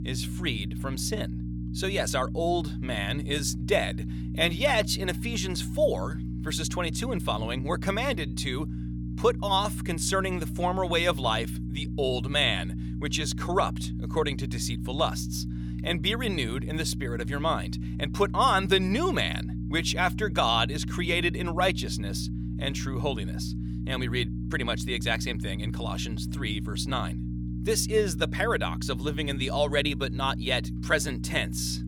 is freed from sin. So, yes, our old man is dead. And yet, in Ephesians 4, verses 22 and following, we're commanded to put off concerning the former way of life the old man, which is corrupt according to deceitful lusts, and be renewed in the spirit of your mind, and put on the new man, which after God is created in righteousness and true holiness. And we read pretty much the exact same thing in Colossians 3, verse 9. This is the paradox of living in the already but not yet present tense.